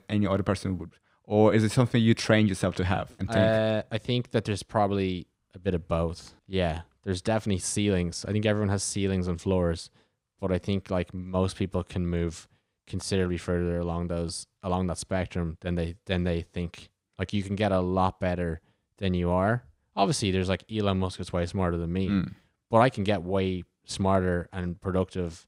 any other person would or is it something you train yourself to have terms- uh, i think that there's probably a bit of both yeah there's definitely ceilings i think everyone has ceilings and floors but i think like most people can move considerably further along those along that spectrum than they than they think like, you can get a lot better than you are. Obviously, there's like Elon Musk is way smarter than me, mm. but I can get way smarter and productive